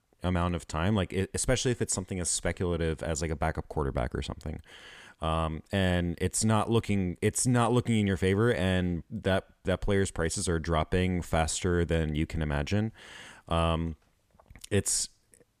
amount of time like it, especially if it's something as speculative as like a backup quarterback or something um, and it's not looking it's not looking in your favor and that that player's prices are dropping faster than you can imagine. Um, it's